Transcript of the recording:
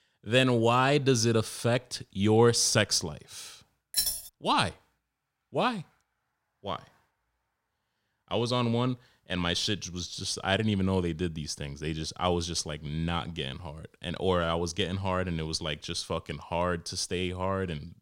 Then why does it affect your sex life? Why? Why? Why? I was on one and my shit was just, I didn't even know they did these things. They just, I was just like not getting hard. And, or I was getting hard and it was like just fucking hard to stay hard and,